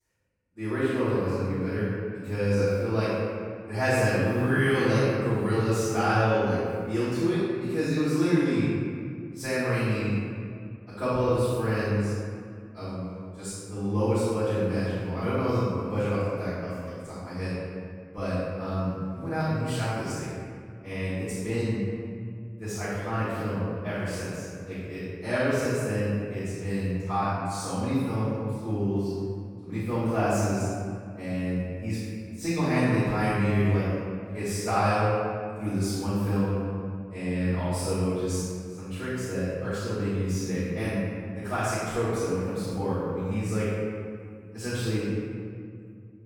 the original is always gonna be better because I feel like it has that real like gorilla style like feel to it. Because it was literally Sam Raimi, a couple of his friends. A, just the lowest budget imaginable. I don't know the the budget off the back of like the top of my head, but um, he went out and he shot this thing, and it's been this iconic film ever since. Like it ever since then, it's been taught in so many film schools, so many film classes, and he's single handedly pioneered like his style through this one film, and also just some tricks that are still being used today. and the classic tropes that when it comes to horror. I mean, he's like essentially